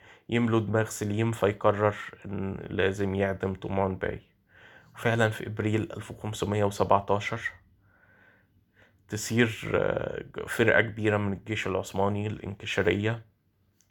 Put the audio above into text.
يملو دماغ سليم فيقرر ان لازم يعدم طومان باي فعلا في ابريل 1517 تسير فرقة كبيرة من الجيش العثماني الانكشارية